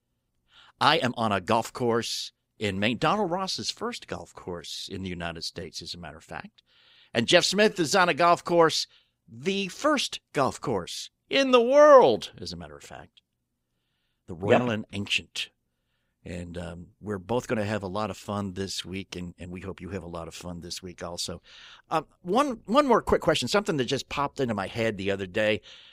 I am on a golf course in Maine, Donald Ross's first golf course in the United States, as a matter of fact. And Jeff Smith is on a golf course, the first golf course in the world, as a matter of fact. The Royal yep. and Ancient and um, we're both going to have a lot of fun this week and and we hope you have a lot of fun this week also uh, one one more quick question, something that just popped into my head the other day